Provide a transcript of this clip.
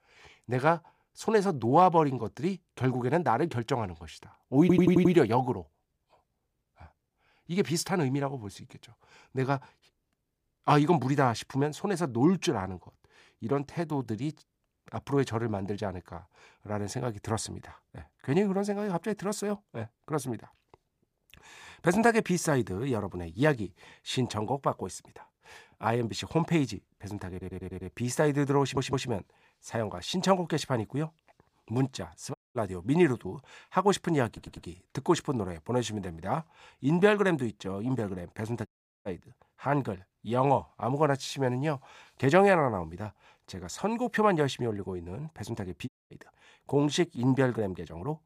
내가 손에서 놓아 버린 것들이 결국에는 나를 결정하는 것이다. 오히려 역으로. 이게 비슷한 의미라고 볼수 있겠죠. 내가, 아, 이건 무리다 싶으면 손에서 놓을 줄 아는 것. 이런 태도들이 앞으로의 저를 만들지 않을까라는 생각이 들었습니다. 네, 괜히 그런 생각이 갑자기 들었어요. 네, 그렇습니다. 배슴탁의 비사이드 여러분의 이야기 신청곡 받고 있습니다. IMBC 홈페이지 배슴탁의 비사이드 들어오시면 사연과 신청곡 게시판이 있고요. 문자 스마트 라디오 미니로드 하고 싶은 이야기 듣고 싶은 노래 보내주시면 됩니다 인별그램도 있죠 인별그램 배순탁의 비사이드 한글 영어 아무거나 치시면은요 계정이 하나 나옵니다 제가 선곡표만 열심히 올리고 있는 배순탁의 비사이드 공식 인별그램 계정으로